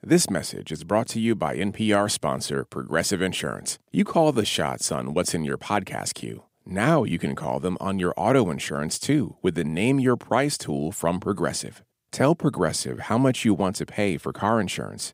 This message is brought to you by NPR sponsor Progressive Insurance. You call the shots on what's in your podcast queue. Now you can call them on your auto insurance too with the Name Your Price tool from Progressive. Tell Progressive how much you want to pay for car insurance